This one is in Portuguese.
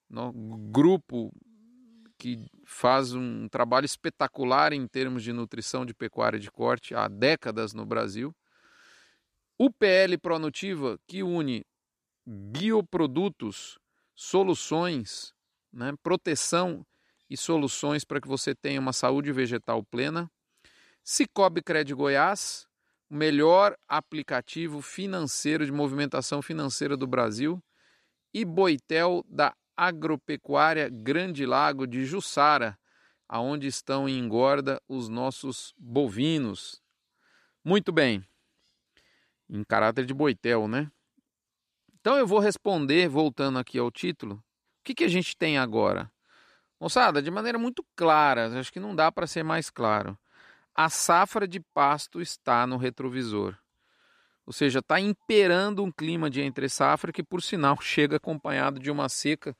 grupo que faz um trabalho espetacular em termos de nutrição de pecuária de corte há décadas no Brasil, UPL Pronotiva, que une. Bioprodutos, Soluções, né? Proteção e Soluções para que você tenha uma saúde vegetal plena. Cicobi Crédito Goiás, o melhor aplicativo financeiro de movimentação financeira do Brasil. E Boitel da Agropecuária Grande Lago de Jussara, onde estão em engorda os nossos bovinos. Muito bem, em caráter de boitel, né? Então eu vou responder, voltando aqui ao título, o que, que a gente tem agora? Moçada, de maneira muito clara, acho que não dá para ser mais claro, a safra de pasto está no retrovisor. Ou seja, está imperando um clima de entre-safra que, por sinal, chega acompanhado de uma seca